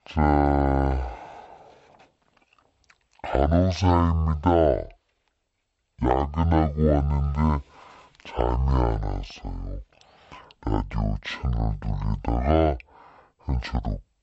간호사입니다. 야근하고 왔는데 잠이 안 와서요. 라디오 채널 돌리다가 현철